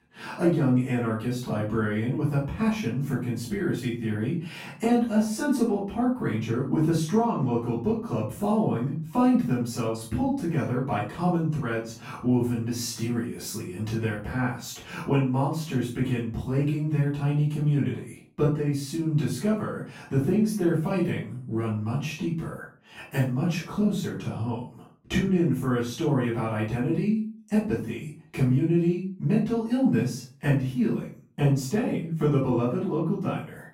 a young anarchist librarian with a passion for conspiracy theory, and a sensible park ranger with a strong local book club following find themselves pulled together by common threads woven mysteriously into their past when monsters begin plaguing their tiny community. But they soon discover the things they're fighting run much deeper and much closer to home. Tune in for a story about identity, empathy, community, mental illness, and healing. And stay for the beloved local diner.